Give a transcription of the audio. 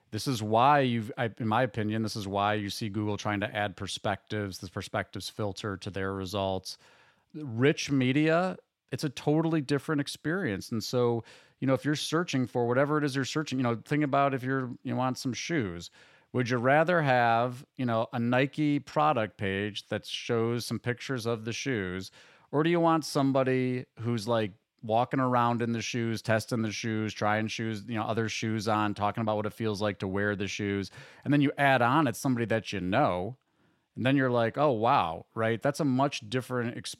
This is why you have in my opinion this is why you see Google trying to add perspectives the perspectives filter to their results. Rich media, it's a totally different experience. And so, you know, if you're searching for whatever it is you're searching, you know, think about if you're you want some shoes, would you rather have, you know, a Nike product page that shows some pictures of the shoes or do you want somebody who's like Walking around in the shoes, testing the shoes, trying shoes, you know, other shoes on, talking about what it feels like to wear the shoes. And then you add on it's somebody that you know. And then you're like, oh, wow, right? That's a much different